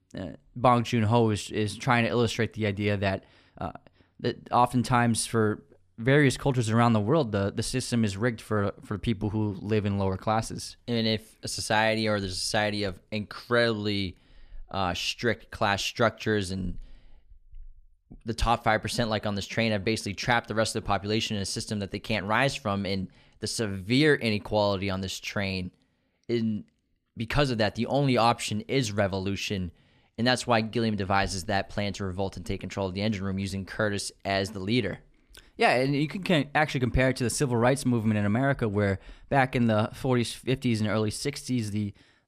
Bong Joon Ho is is trying to illustrate the idea that uh, that oftentimes for Various cultures around the world, the the system is rigged for for people who live in lower classes. And if a society or the society of incredibly uh, strict class structures and the top five percent, like on this train, have basically trapped the rest of the population in a system that they can't rise from, and the severe inequality on this train, in because of that, the only option is revolution. And that's why Gilliam devises that plan to revolt and take control of the engine room using Curtis as the leader. Yeah, and you can actually compare it to the civil rights movement in America, where back in the 40s, 50s, and early 60s, the, the,